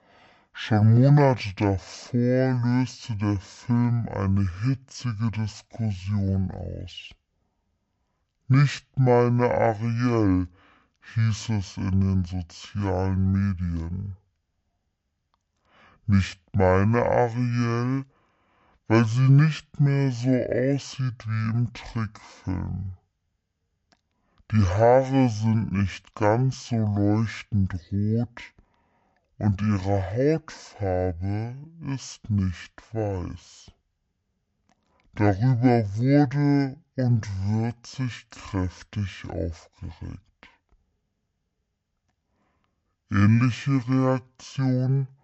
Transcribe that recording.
Schon Monate davor löste der Film eine hitzige Diskussion aus. Nicht meine Ariel, hieß es in den sozialen Medien. Nicht meine Ariel, weil sie nicht mehr so aussieht wie im Trickfilm. Die Haare sind nicht ganz so leuchtend rot und ihre Hautfarbe ist nicht weiß. Darüber wurde und wird sich kräftig aufgeregt. Ähnliche Reaktionen